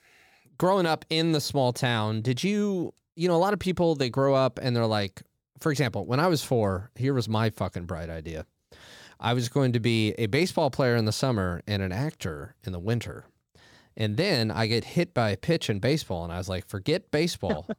growing up in the small town did you you know a lot of people they grow up and they're like for example when i was four here was my fucking bright idea i was going to be a baseball player in the summer and an actor in the winter and then i get hit by a pitch in baseball and i was like forget baseball